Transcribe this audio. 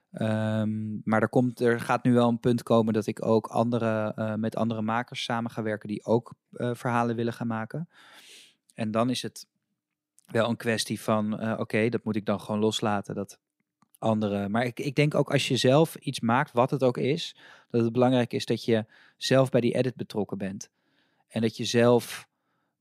Um, maar er, komt, er gaat nu wel een punt komen dat ik ook andere uh, met andere makers samen ga werken die ook uh, verhalen willen gaan maken. En dan is het. Wel een kwestie van uh, oké, okay, dat moet ik dan gewoon loslaten. Dat andere. Maar ik, ik denk ook als je zelf iets maakt, wat het ook is, dat het belangrijk is dat je zelf bij die edit betrokken bent. En dat je zelf.